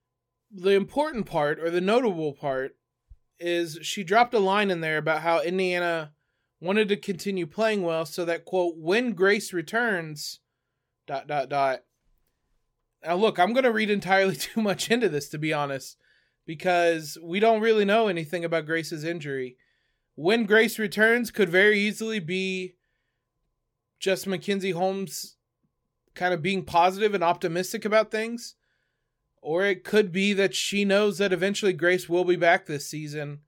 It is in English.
the important part or the notable part is she dropped a line in there about how Indiana wanted to continue playing well so that, quote, when Grace returns, dot, dot, dot. Now, look, I'm going to read entirely too much into this, to be honest. Because we don't really know anything about Grace's injury. When Grace returns, could very easily be just Mackenzie Holmes kind of being positive and optimistic about things. Or it could be that she knows that eventually Grace will be back this season